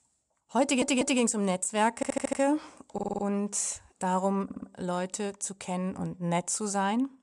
Heute ging es um Netzwerke und darum, Leute zu kennen und nett zu sein.